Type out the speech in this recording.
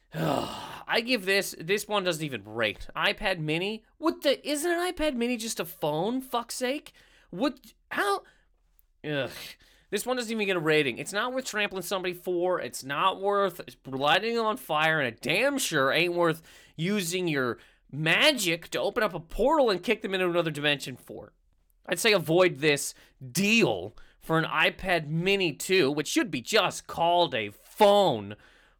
Ugh, I give this, this one doesn't even rate. iPad Mini? What the, isn't an iPad Mini just a phone, fuck's sake? What, how? Ugh, this one doesn't even get a rating. It's not worth trampling somebody for, it's not worth lighting them on fire, and it damn sure ain't worth using your magic to open up a portal and kick them into another dimension for. I'd say avoid this deal for an iPad Mini 2, which should be just called a phone,